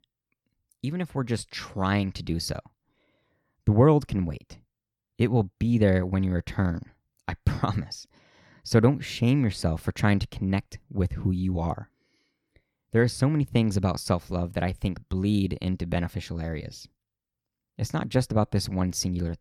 Even if we're just trying to do so, the world can wait. It will be there when you return, I promise. So don't shame yourself for trying to connect with who you are. There are so many things about self love that I think bleed into beneficial areas. It's not just about this one singular